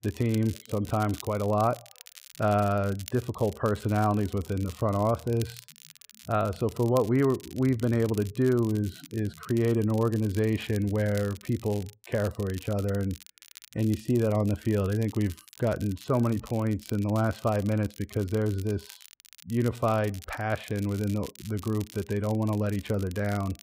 the team, sometimes quite a lot, uh, difficult personalities within the front office. Uh so for what we were, we've been able to do is is create an organization where people care for each other and and you see that on the field. I think we've gotten so many points in the last five minutes because there's this unified passion within the, the group that they don't want to let each other down